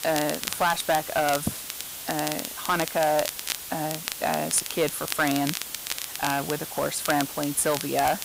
a flashback of uh Hanukkah uh as a kid for Fran uh with of course Fran playing Sylvia